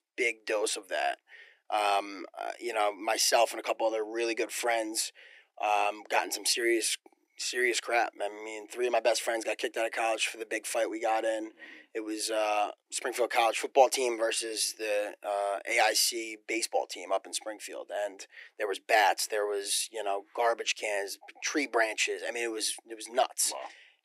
big dose of that. Um, uh, you know, myself and a couple other really good friends, um, gotten some serious, serious crap. I mean, three of my best friends got kicked out of college for the big fight we got in. Mm-hmm. It was uh Springfield College football team versus the uh, AIC baseball team up in Springfield, and there was bats, there was you know garbage cans, tree branches. I mean, it was it was nuts. Wow.